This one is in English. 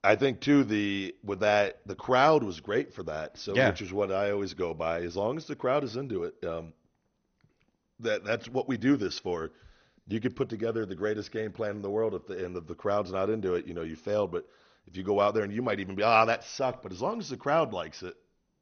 I think, too, the, with that, the crowd was great for that, so yeah. which is what I always go by. As long as the crowd is into it, um, that, that's what we do this for. You could put together the greatest game plan in the world, and if the crowd's not into it, you know, you failed. But if you go out there, and you might even be, ah, oh, that sucked. But as long as the crowd likes it,